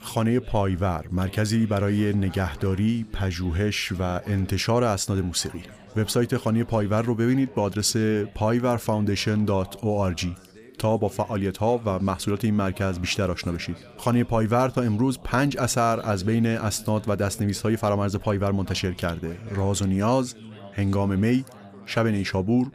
خانه پایور مرکزی برای نگهداری، پژوهش و انتشار اسناد موسیقی وبسایت خانه پایور رو ببینید با آدرس پایورفاندیشن.org تا با فعالیت ها و محصولات این مرکز بیشتر آشنا بشید. خانه پایور تا امروز پنج اثر از بین اسناد و دستنویس های فرامرز پایور منتشر کرده. راز و نیاز، هنگام می، شب نیشابور،